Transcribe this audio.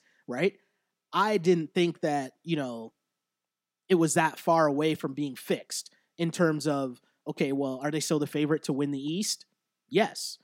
right? i didn't think that you know it was that far away from being fixed in terms of okay well are they still the favorite to win the east yes